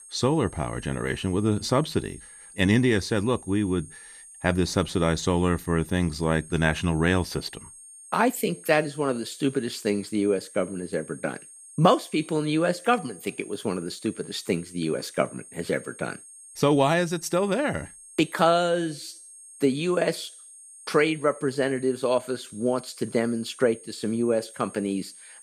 solar power generation with a subsidy. And India said, look, we would have this subsidized solar for things like the national rail system. I think that is one of the stupidest things the U.S. government has ever done. Most people in the U.S. government think it was one of the stupidest things the U.S. government has ever done. So why is it still there? Because the U.S trade representatives office wants to demonstrate to some us companies